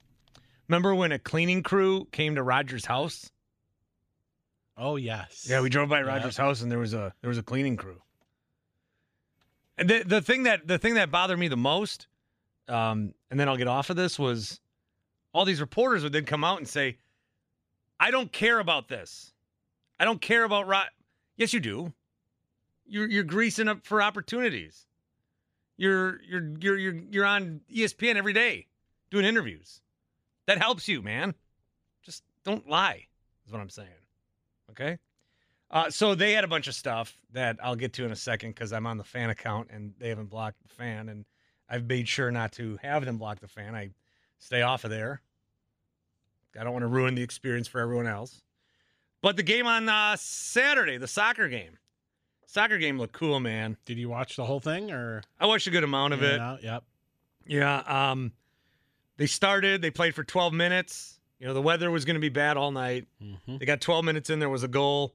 remember when a cleaning crew came to Roger's house? Oh yes. Yeah, we drove by Roger's yep. house and there was a there was a cleaning crew. And the, the thing that the thing that bothered me the most, um, and then I'll get off of this was all these reporters would then come out and say, "I don't care about this. I don't care about rot." Yes, you do. You're, you're greasing up for opportunities. You're, you're, you're, you're on ESPN every day doing interviews. That helps you, man. Just don't lie, is what I'm saying. Okay? Uh, so they had a bunch of stuff that I'll get to in a second because I'm on the fan account and they haven't blocked the fan, and I've made sure not to have them block the fan. I stay off of there. I don't want to ruin the experience for everyone else. But the game on uh, Saturday, the soccer game. Soccer game looked cool, man. Did you watch the whole thing, or I watched a good amount of yeah, it. Yeah, yep. yeah. Um, they started. They played for twelve minutes. You know, the weather was going to be bad all night. Mm-hmm. They got twelve minutes in. There was a goal,